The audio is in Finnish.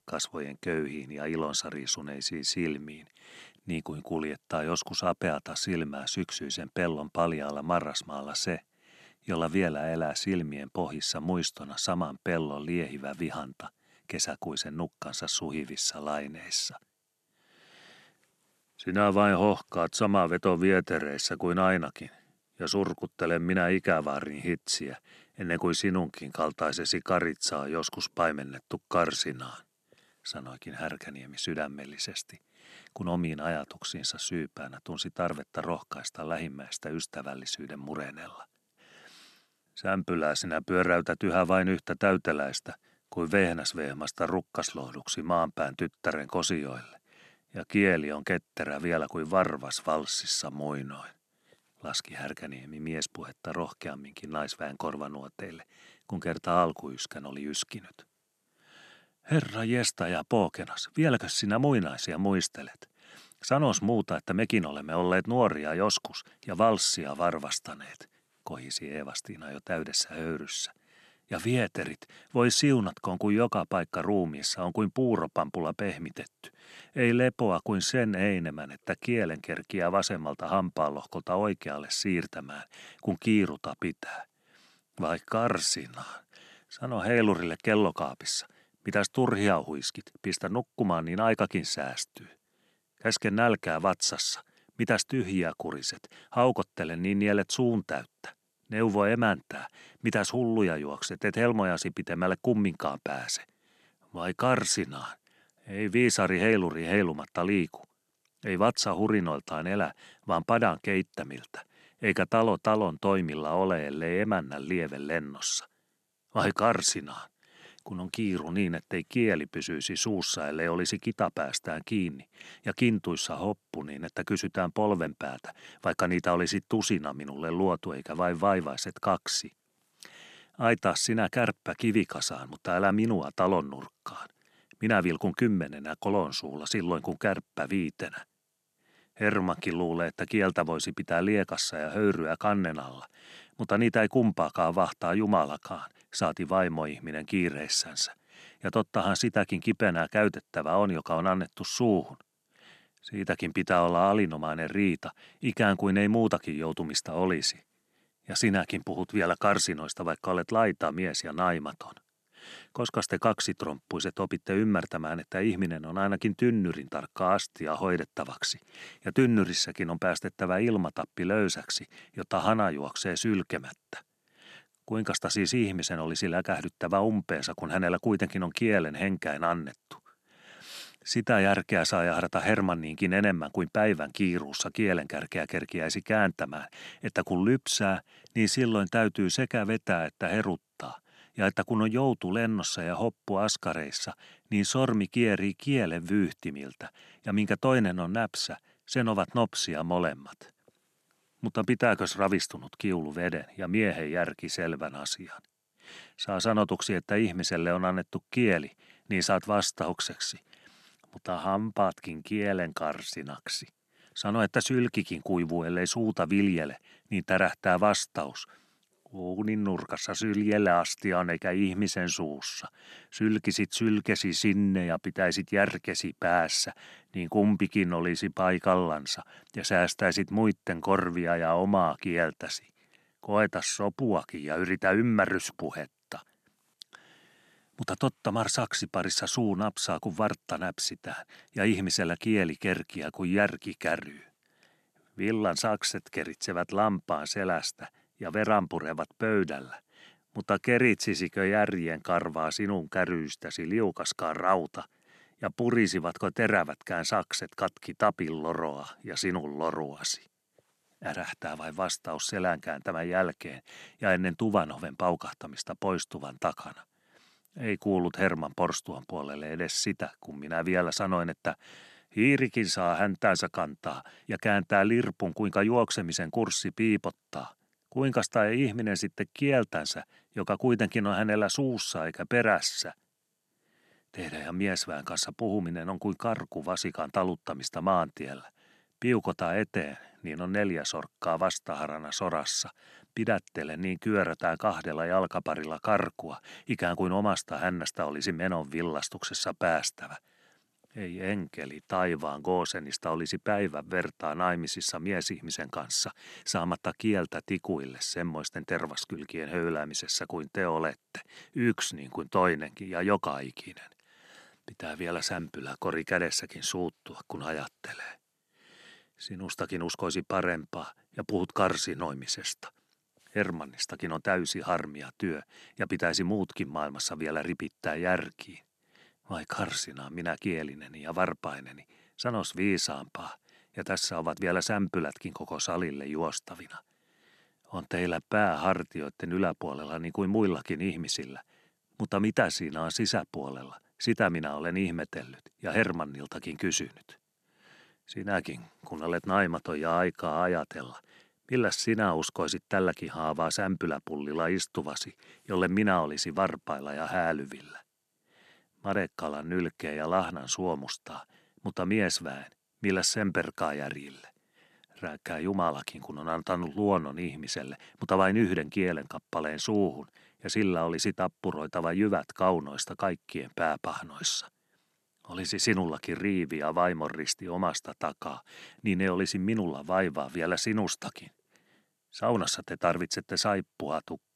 kasvojen köyhiin ja ilonsa silmiin, niin kuin kuljettaa joskus apeata silmää syksyisen pellon paljaalla marrasmaalla se, jolla vielä elää silmien pohjissa muistona saman pellon liehivä vihanta kesäkuisen nukkansa suhivissa laineissa. Sinä vain hohkaat samaa veto vietereissä kuin ainakin, ja surkuttelen minä ikävaarin hitsiä, ennen kuin sinunkin kaltaisesi karitsaa joskus paimennettu karsinaan, sanoikin Härkäniemi sydämellisesti, kun omiin ajatuksiinsa syypäänä tunsi tarvetta rohkaista lähimmäistä ystävällisyyden murenella. Sämpylää sinä pyöräytät yhä vain yhtä täyteläistä kuin vehnäsvehmästä rukkaslohduksi maanpään tyttären kosioille. Ja kieli on ketterä vielä kuin varvas valssissa muinoin, laski Härkäniemi miespuhetta rohkeamminkin naisväen korvanuoteille, kun kerta alkuyskän oli yskinyt. Herra Jesta ja Pokenas, vieläkö sinä muinaisia muistelet? Sanos muuta, että mekin olemme olleet nuoria joskus ja valssia varvastaneet, kohisi Eevastina jo täydessä höyryssä ja vieterit, voi siunatkoon kuin joka paikka ruumiissa on kuin puuropampulla pehmitetty. Ei lepoa kuin sen enemmän, että kielen vasemmalta hampaanlohkolta oikealle siirtämään, kun kiiruta pitää. Vai karsinaa, sano heilurille kellokaapissa, mitäs turhia huiskit, pistä nukkumaan niin aikakin säästyy. Käsken nälkää vatsassa, mitäs tyhjiä kuriset, haukottele niin nielet suun täyttää. Neuvo emäntää, mitä hulluja juokset, et helmojasi pitemälle kumminkaan pääse. Vai karsinaan? Ei viisari heiluri heilumatta liiku. Ei vatsa hurinoiltaan elä, vaan padan keittämiltä. Eikä talo talon toimilla ole, ellei emännän lieven lennossa. Vai karsinaan? kun on kiiru niin, ettei kieli pysyisi suussa, ellei olisi kita päästään kiinni, ja kintuissa hoppu niin, että kysytään polvenpäätä, vaikka niitä olisi tusina minulle luotu, eikä vain vaivaiset kaksi. Aita sinä kärppä kivikasaan, mutta älä minua talon nurkkaan. Minä vilkun kymmenenä kolon suulla silloin, kun kärppä viitenä. Hermakin luulee, että kieltä voisi pitää liekassa ja höyryä kannen alla, mutta niitä ei kumpaakaan vahtaa Jumalakaan, saati ihminen kiireissänsä. Ja tottahan sitäkin kipenää käytettävä on, joka on annettu suuhun. Siitäkin pitää olla alinomainen riita, ikään kuin ei muutakin joutumista olisi. Ja sinäkin puhut vielä karsinoista, vaikka olet laita mies ja naimaton koska te kaksitromppuiset opitte ymmärtämään, että ihminen on ainakin tynnyrin tarkka astia hoidettavaksi, ja tynnyrissäkin on päästettävä ilmatappi löysäksi, jotta hana juoksee sylkemättä. Kuinkasta siis ihmisen olisi läkähdyttävä umpeensa, kun hänellä kuitenkin on kielen henkäin annettu? Sitä järkeä saa jahdata Hermanniinkin enemmän kuin päivän kiiruussa kielenkärkeä kerkiäisi kääntämään, että kun lypsää, niin silloin täytyy sekä vetää että heruttaa, ja että kun on joutu lennossa ja hoppu askareissa, niin sormi kierii kielen vyyhtimiltä, ja minkä toinen on näpsä, sen ovat nopsia molemmat. Mutta pitääkös ravistunut kiulu veden ja miehen järki selvän asian? Saa sanotuksi, että ihmiselle on annettu kieli, niin saat vastaukseksi, mutta hampaatkin kielen karsinaksi. Sano, että sylkikin kuivuu, ellei suuta viljele, niin tärähtää vastaus, Kuunin nurkassa syljelle astiaan eikä ihmisen suussa. Sylkisit sylkesi sinne ja pitäisit järkesi päässä, niin kumpikin olisi paikallansa ja säästäisit muitten korvia ja omaa kieltäsi. Koeta sopuakin ja yritä ymmärryspuhetta. Mutta totta saksiparissa suu napsaa, kun vartta näpsitään ja ihmisellä kieli kerkiä, kun järki käryy. Villan sakset keritsevät lampaan selästä, ja veranpurevat pöydällä, mutta keritsisikö järjen karvaa sinun käryystäsi liukaskaan rauta ja purisivatko terävätkään sakset katki tapilloroa ja sinun loruasi. Ärähtää vai vastaus selänkään tämän jälkeen ja ennen tuvanoven paukahtamista poistuvan takana. Ei kuullut Herman Porstuan puolelle edes sitä, kun minä vielä sanoin että hiirikin saa häntänsä kantaa ja kääntää lirpun kuinka juoksemisen kurssi piipottaa. Kuinka sitä ei ihminen sitten kieltänsä, joka kuitenkin on hänellä suussa eikä perässä? Tehdä ja miesväen kanssa puhuminen on kuin karku vasikan taluttamista maantiellä. Piukota eteen, niin on neljä sorkkaa vastaharana sorassa. Pidättele, niin pyörätään kahdella jalkaparilla karkua, ikään kuin omasta hännästä olisi menon villastuksessa päästävä. Ei enkeli taivaan Goosenista olisi päivän vertaa naimisissa miesihmisen kanssa, saamatta kieltä tikuille semmoisten tervaskylkien höyläämisessä kuin te olette, yksi niin kuin toinenkin ja joka ikinen. Pitää vielä sämpylä kori kädessäkin suuttua, kun ajattelee. Sinustakin uskoisi parempaa ja puhut karsinoimisesta. Hermannistakin on täysi harmia työ ja pitäisi muutkin maailmassa vielä ripittää järkiin. Vai karsina minä kielineni ja varpaineni, sanos viisaampaa, ja tässä ovat vielä sämpylätkin koko salille juostavina. On teillä päähartioiden yläpuolella niin kuin muillakin ihmisillä, mutta mitä siinä on sisäpuolella, sitä minä olen ihmetellyt ja Hermanniltakin kysynyt. Sinäkin, kun olet naimatoja ja aikaa ajatella, millä sinä uskoisit tälläkin haavaa sämpyläpullilla istuvasi, jolle minä olisi varpailla ja häälyvillä. Marekkalan nylkeä ja lahnan suomustaa, mutta miesväen, millä sen perkaa järjille. Rääkkää Jumalakin, kun on antanut luonnon ihmiselle, mutta vain yhden kielen kappaleen suuhun, ja sillä olisi tappuroitava jyvät kaunoista kaikkien pääpahnoissa. Olisi sinullakin riivi ja vaimoristi omasta takaa, niin ne olisi minulla vaivaa vielä sinustakin. Saunassa te tarvitsette saippua